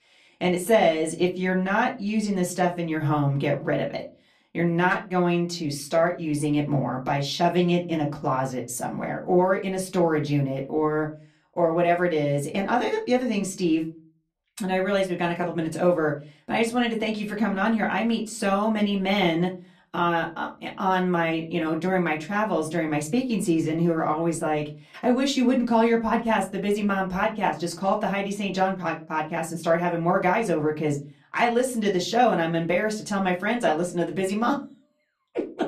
and it says if you're not using the stuff in your home get rid of it you're not going to start using it more by shoving it in a closet somewhere or in a storage unit or or whatever it is and other th- the other thing steve and i realize we've gone a couple minutes over but i just wanted to thank you for coming on here i meet so many men uh, on my, you know, during my travels, during my speaking season, who are always like, "I wish you wouldn't call your podcast the Busy Mom Podcast. Just call it the Heidi St. John Pod- Podcast and start having more guys over." Because I listen to the show, and I'm embarrassed to tell my friends I listen to the Busy Mom. the